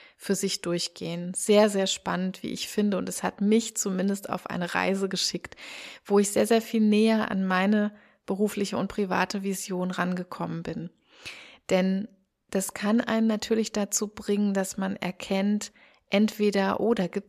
für sich durchgehen. Sehr, sehr spannend, wie ich finde. Und es hat mich zumindest auf eine Reise geschickt, wo ich sehr, sehr viel näher an meine berufliche und private Vision rangekommen bin. Denn das kann einen natürlich dazu bringen, dass man erkennt, Entweder, oh, da